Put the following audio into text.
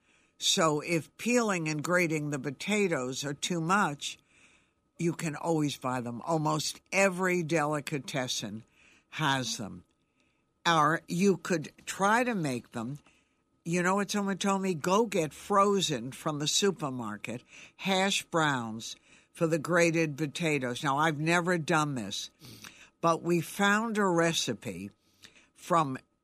so if peeling and grating the potatoes are too much you can always buy them almost every delicatessen has mm-hmm. them or you could try to make them you know what someone told me go get frozen from the supermarket hash browns for the grated potatoes now i've never done this but we found a recipe from